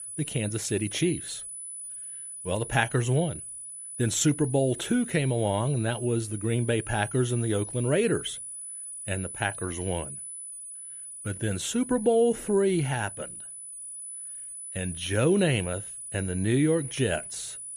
the Kansas City Chiefs well the Packers won then Super Bowl 2 came along and that was the Green Bay Packers and the Oakland Raiders and the Packers won but then Super Bowl 3 happened and Joe Namath and the New York Jets